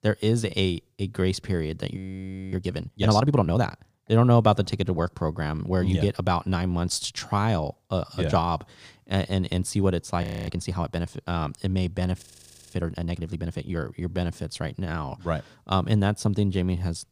there is a, a grace period that you're given, yes. and a lot of people don't know that they don't know about the ticket to work program where you yep. get about nine months to trial a, a yep. job, and, and and see what it's like and see how it benefit um, it may benefit or negatively benefit your your benefits right now. Right. Um, and that's something Jamie has